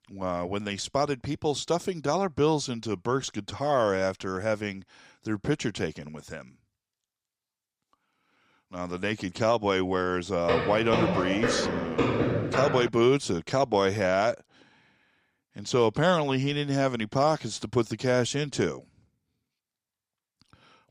when they spotted people stuffing dollar bills into Burke's guitar after having their picture taken with him. Now the Naked Cowboy wears uh, white underbriefs, uh, cowboy boots, and a cowboy hat, and so apparently he didn't have any pockets to put the cash into.